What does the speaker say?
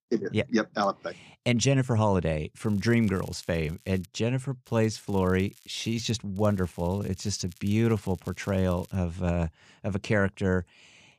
It is. Yeah. Yep, Alipak. And Jennifer Holliday from Dreamgirls fame. And Jennifer plays Flory. She's just wonderful. It's just a beautiful portrayal of, uh, of a character.